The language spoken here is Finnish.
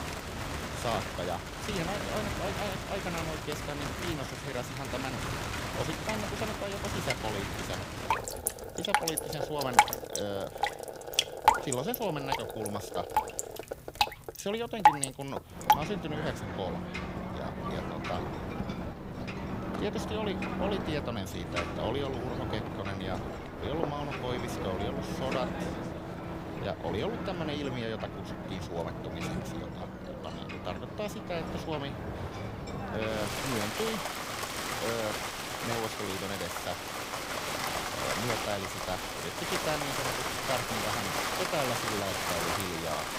saakka. Ja siihen aika, a, aikanaan oikeastaan niin kiinnostus heräsi ihan tämän osittain niin kuin sanotaan jopa sisäpoliittisen, sisäpoliittisen Suomen, ö, silloisen Suomen näkökulmasta. Se oli jotenkin niin kuin, mä olen syntynyt 93 ja, ja tota, tietysti oli, oli tietoinen siitä, että oli ollut Urho Kekkonen ja oli ollut Mauno Koivisto, oli ollut sodat – ja oli ollut tämmöinen ilmiö, jota kutsuttiin suomettumiseksi, jota, joka niin kuin tarkoittaa sitä, että Suomi ö, myöntyi ö, Neuvostoliiton edessä myötä, eli sitä yritti pitää niin sanotusti karhun vähän etäällä sillä, että oli hiljaa.